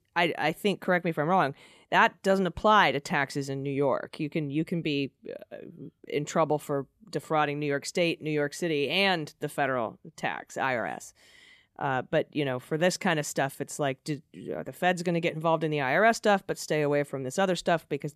I, I think, correct me if I'm wrong, that doesn't apply to taxes in New York. You can you can be in trouble for defrauding New York State, New York City, and the federal tax IRS. Uh, but you know, for this kind of stuff, it's like, did, are the Feds going to get involved in the IRS stuff? But stay away from this other stuff because